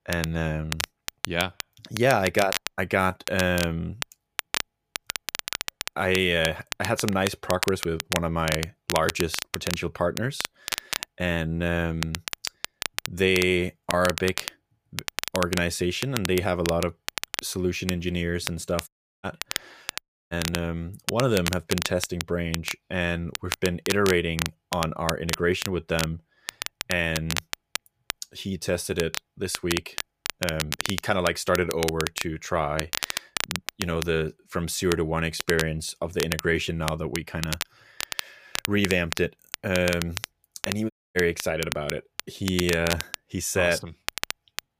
And um, yeah. yeah, I got, I got, um, I, uh, I had some nice progress with one of my largest potential partners. And um, they are a big organization and they have a lot of solution engineers and stuff that and um, one of them have been testing branch and we've been iterating on our integration with them and he tested it this week um, he kind of like started over to try you know the from zero to one experience of the integration now that we kind of revamped it um, and he was very excited about it he uh, he said awesome.